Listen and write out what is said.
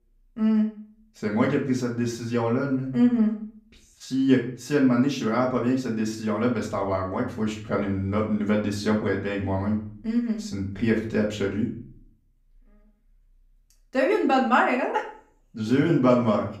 Mm-hmm. C'est moi qui ai pris cette décision-là. Là. Mm-hmm. Si, si à un moment donné, je suis vraiment pas bien avec cette décision-là, ben c'est envers moi qu'il faut que je prenne une, autre, une nouvelle décision pour être bien avec moi-même. Mm-hmm. C'est une priorité absolue. T'as eu une bonne mère, hein? J'ai eu une bonne